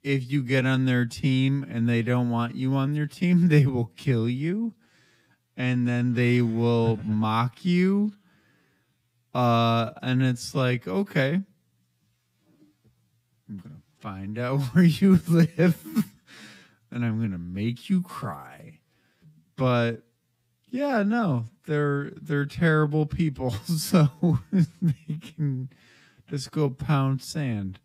if you get on their team and they don't want you on their team, they will kill you, and then they will mock you, uh, and it's like, okay, I'm gonna find out where you live, and I'm gonna make you cry, but yeah, no, they're they're terrible people, so they can. Just go pound sand,